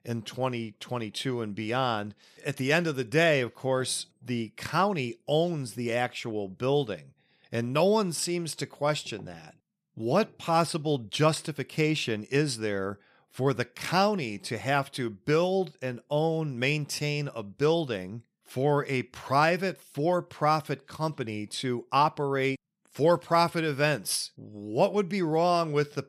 in 2022 and beyond? At the end of the day, of course, the county owns the actual building, and no one seems to question that. What possible justification is there for the county to have to build and own, maintain a building? for a private for-profit company to operate for-profit events what would be wrong with the